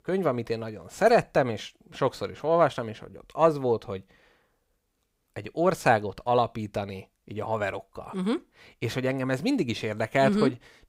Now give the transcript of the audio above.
könyv, amit én nagyon szerettem, és sokszor is olvastam, és hogy ott az volt, hogy egy országot alapítani, így a haverokkal. Uh-huh. És hogy engem ez mindig is érdekelt, uh-huh. hogy